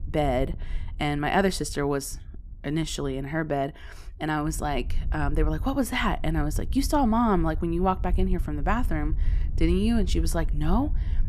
bed and my other sister was initially in her bed and I was like um they were like what was that? And I was like you saw mom like when you walked back in here from the bathroom, didn't you? And she was like no.